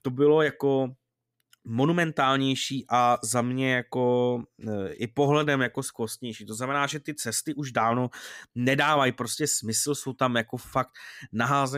to bylo jako monumentálnější a za mě jako i pohledem jako skvostnější. To znamená, že ty cesty už dávno nedávají prostě smysl, jsou tam jako fakt